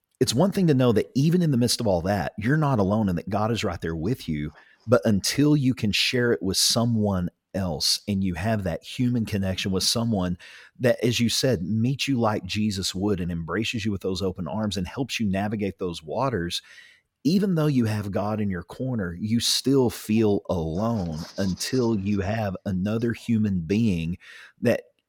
it's one thing to know that even in the midst of all that you're not alone and that God is right there with you but until you can share it with someone else Else, and you have that human connection with someone that, as you said, meets you like Jesus would and embraces you with those open arms and helps you navigate those waters. Even though you have God in your corner, you still feel alone until you have another human being that